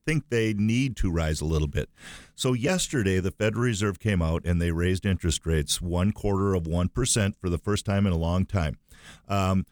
think they need to rise a little bit. So, yesterday, the Federal Reserve came out and they raised interest rates one quarter of 1% for the first time in a long time. Um,